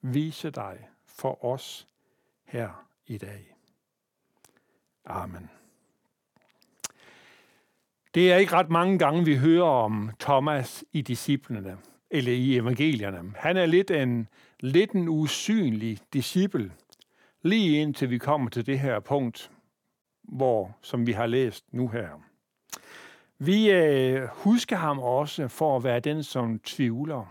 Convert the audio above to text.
vise dig for os her i dag? Amen. Det er ikke ret mange gange, vi hører om Thomas i disciplene eller i evangelierne. Han er lidt en, lidt en usynlig disciple, lige indtil vi kommer til det her punkt, hvor, som vi har læst nu her. Vi husker ham også for at være den, som tvivler.